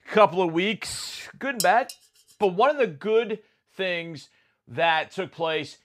couple of weeks. Good and bad. But one of the good Things that took place